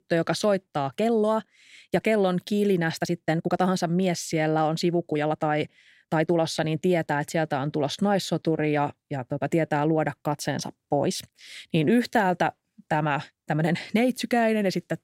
joka soittaa kelloa ja kellon kilinästä sitten kuka tahansa mies siellä on sivukujalla tai, tai tulossa, niin tietää, että sieltä on tulossa naissoturi ja, ja tietää luoda katseensa pois. Niin yhtäältä tämä Tämmöinen neitsykäinen ja sitten